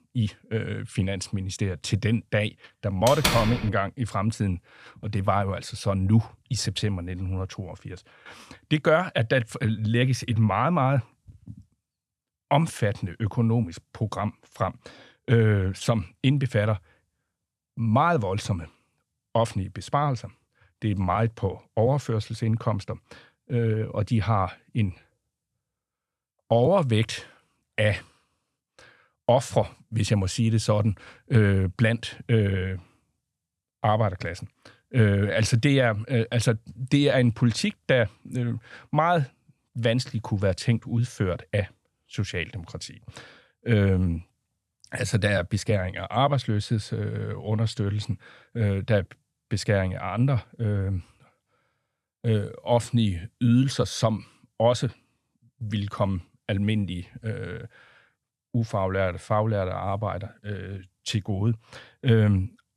i øh, Finansministeriet til den dag, der måtte komme en gang i fremtiden, og det var jo altså så nu i september 1982. Det gør, at der lægges et meget, meget omfattende økonomisk program frem, øh, som indbefatter meget voldsomme offentlige besparelser. Det er meget på overførselsindkomster, øh, og de har en overvægt af ofre, hvis jeg må sige det sådan, øh, blandt øh, arbejderklassen. Øh, altså, det er, øh, altså det er en politik, der øh, meget vanskeligt kunne være tænkt udført af Socialdemokrati. Øh, altså der er beskæring af arbejdsløshedsunderstøttelsen, øh, øh, der er beskæring af andre øh, øh, offentlige ydelser, som også vil komme almindelige øh, Ufaglærte, faglærere arbejder øh, til gode, øhm,